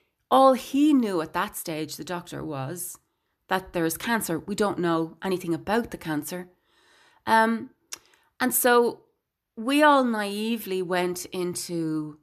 all he knew at that stage the doctor was that there is cancer we don't know anything about the cancer um and so we all naively went into